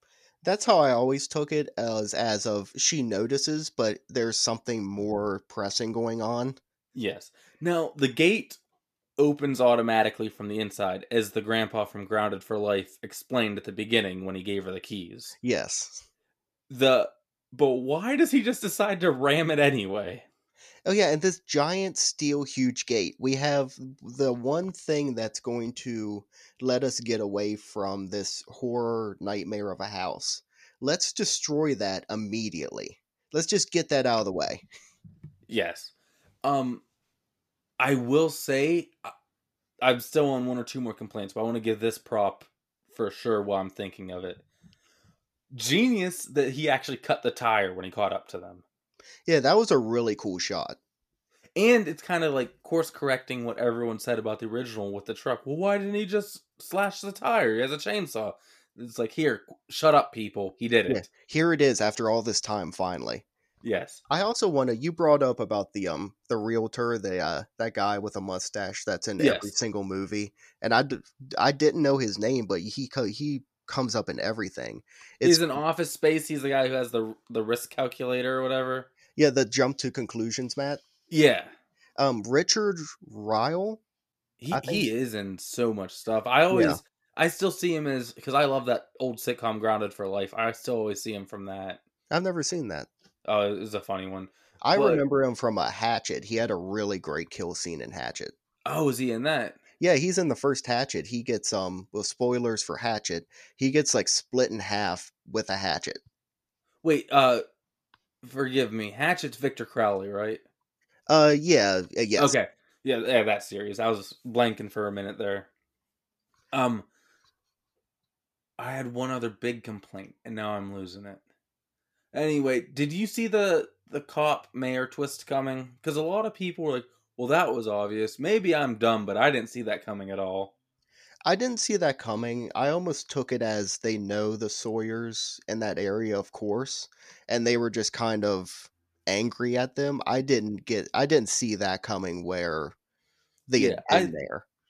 that's how i always took it as as of she notices but there's something more pressing going on yes now the gate opens automatically from the inside as the grandpa from Grounded for Life explained at the beginning when he gave her the keys. Yes. The But why does he just decide to ram it anyway? Oh yeah, and this giant steel huge gate. We have the one thing that's going to let us get away from this horror nightmare of a house. Let's destroy that immediately. Let's just get that out of the way. Yes. Um I will say, I'm still on one or two more complaints, but I want to give this prop for sure while I'm thinking of it. Genius that he actually cut the tire when he caught up to them. Yeah, that was a really cool shot. And it's kind of like course correcting what everyone said about the original with the truck. Well, why didn't he just slash the tire? He has a chainsaw. It's like, here, shut up, people. He did it. Yeah, here it is after all this time, finally yes i also want to you brought up about the um the realtor the uh that guy with a mustache that's in every yes. single movie and i d- i didn't know his name but he, co- he comes up in everything it's, he's an office space he's the guy who has the the risk calculator or whatever yeah the jump to conclusions matt yeah um richard ryle he he is he... in so much stuff i always yeah. i still see him as because i love that old sitcom grounded for life i still always see him from that i've never seen that Oh, is a funny one. But... I remember him from a uh, hatchet. He had a really great kill scene in hatchet. Oh, was he in that? Yeah. He's in the first hatchet. He gets, um, well, spoilers for hatchet. He gets like split in half with a hatchet. Wait, uh, forgive me. Hatchet's Victor Crowley, right? Uh, yeah. Yeah. Okay. Yeah. That serious. I was blanking for a minute there. Um, I had one other big complaint and now I'm losing it anyway did you see the the cop mayor twist coming because a lot of people were like well that was obvious maybe i'm dumb but i didn't see that coming at all i didn't see that coming i almost took it as they know the sawyers in that area of course and they were just kind of angry at them i didn't get i didn't see that coming where they yeah, there. I,